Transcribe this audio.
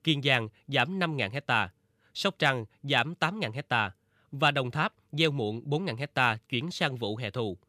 Kiên Giang giảm 5.000 hecta Sóc Trăng giảm 8.000 hecta và Đồng Tháp gieo muộn 4.000 hecta chuyển sang vụ hè thu